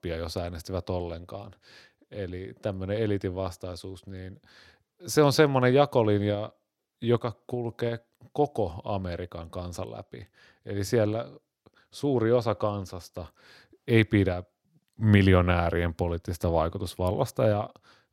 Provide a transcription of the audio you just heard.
jos äänestivät ollenkaan. Eli tämmöinen elitin vastaisuus, niin se on semmoinen jakolinja, joka kulkee koko Amerikan kansan läpi. Eli siellä suuri osa kansasta ei pidä miljonäärien poliittista vaikutusvallasta ja